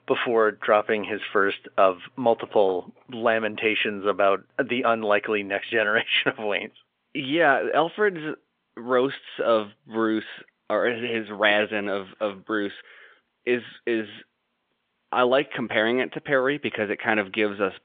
before dropping his first of multiple lamentations about the unlikely next generation of waynes yeah alfred's roasts of bruce or his razzin of, of bruce is is I like comparing it to Perry because it kind of gives us